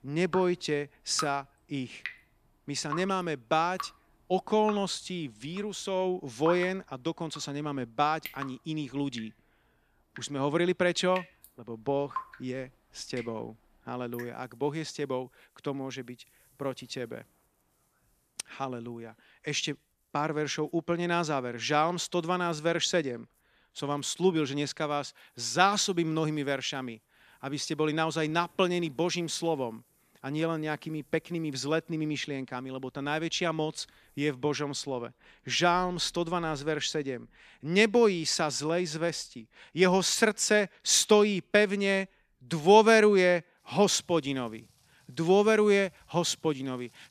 Nebojte sa ich. My sa nemáme báť okolností vírusov, vojen a dokonca sa nemáme báť ani iných ľudí. Už sme hovorili prečo? lebo Boh je s tebou. Halelúja. Ak Boh je s tebou, kto môže byť proti tebe? Halelúja. Ešte pár veršov úplne na záver. Žalm 112, verš 7. Som vám slúbil, že dneska vás zásobím mnohými veršami, aby ste boli naozaj naplnení Božím slovom a nie len nejakými peknými vzletnými myšlienkami, lebo tá najväčšia moc je v Božom slove. Žálm 112, verš 7. Nebojí sa zlej zvesti. Jeho srdce stojí pevne, dôveruje hospodinovi. Dôveruje hospodinovi.